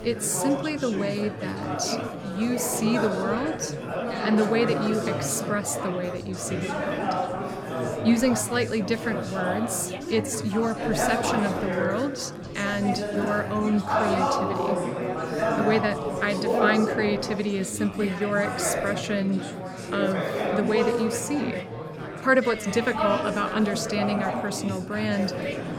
it's simply the way that you see the world and the way that you express the way that you see the world. Using slightly different words, it's your perception of the world and your own creativity. The way that I define creativity is simply your expression of the way that you see. Part of what's difficult about understanding our personal brand